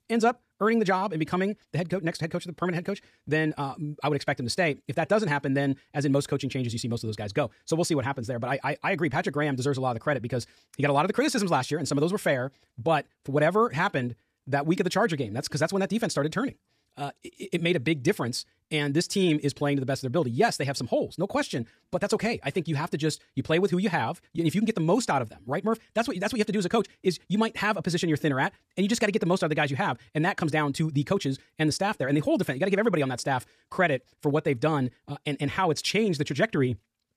ends up earning the job and becoming the head coach, next head coach, the permanent head coach? then uh, I would expect him to stay if that doesn't happen then as in most coaching changes you see most of those guys go. So we'll see what happens there. but I, I I agree Patrick Graham deserves a lot of the credit because he got a lot of the criticisms last year and some of those were fair but for whatever happened that week of the charger game that's because that's when that defense started turning. Uh, it, it made a big difference and this team is playing to the best of their ability. Yes, they have some holes. no question. But that's okay. I think you have to just you play with who you have, and if you can get the most out of them, right, Murph? That's what that's what you have to do as a coach. Is you might have a position you're thinner at, and you just got to get the most out of the guys you have, and that comes down to the coaches and the staff there, and the whole defense. You got to give everybody on that staff credit for what they've done uh, and and how it's changed the trajectory